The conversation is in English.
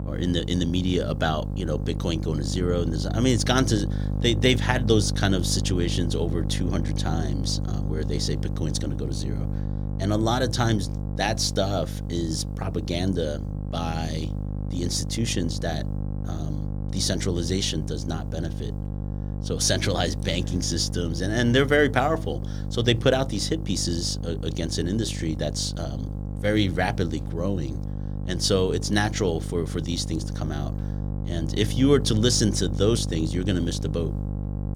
or in the in the media about you know Bitcoin going to zero, and I mean it's gone to they, they've had those kind of situations over 200 times uh, where they say Bitcoin's going to go to zero, and a lot of times that stuff is propaganda by the institutions that um, decentralization does not benefit, so centralized banking systems and, and they're very powerful. So they put out these hit pieces a, against an industry that's um, very rapidly growing, and so it's natural for for these things to come out. And if you were to listen to those things, you're going to miss the boat.